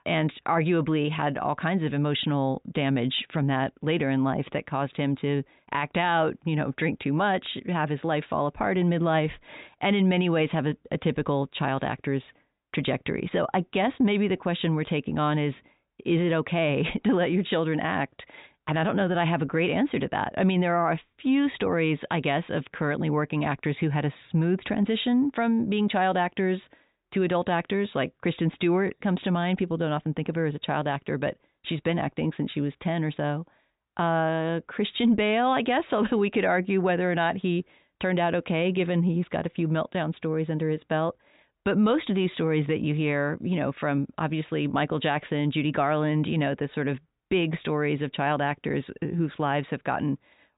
and arguably had all kinds of emotional damage from that later in life that caused him to act out you know drink too much have his life fall apart in midlife and in many ways have a, a typical child actors trajectory so i guess maybe the question we're taking on is is it okay to let your children act and I don't know that I have a great answer to that. I mean, there are a few stories, I guess, of currently working actors who had a smooth transition from being child actors to adult actors, like Kristen Stewart comes to mind. People don't often think of her as a child actor, but she's been acting since she was 10 or so. Uh, Christian Bale, I guess, although we could argue whether or not he turned out okay, given he's got a few meltdown stories under his belt. But most of these stories that you hear, you know, from obviously Michael Jackson, Judy Garland, you know, the sort of Big stories of child actors whose lives have gotten